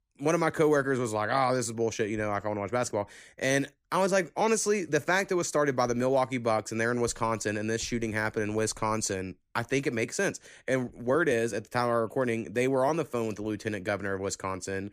One of my coworkers was like, "Oh, this is bullshit," you know. Like, I want to watch basketball, and I was like, "Honestly, the fact that it was started by the Milwaukee Bucks and they're in Wisconsin, and this shooting happened in Wisconsin, I think it makes sense." And word is, at the time of our recording, they were on the phone with the Lieutenant Governor of Wisconsin